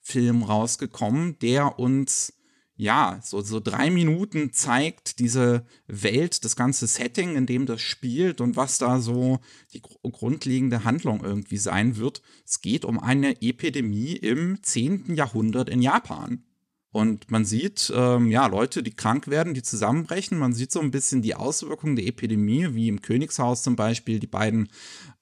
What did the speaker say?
rausgekommen, der uns ja so, so drei Minuten zeigt, diese Welt, das ganze Setting, in dem das spielt und was da so die gr- grundlegende Handlung irgendwie sein wird. Es geht um eine Epidemie im zehnten Jahrhundert in Japan. Und man sieht, ähm, ja, Leute, die krank werden, die zusammenbrechen. Man sieht so ein bisschen die Auswirkungen der Epidemie, wie im Königshaus zum Beispiel. Die beiden,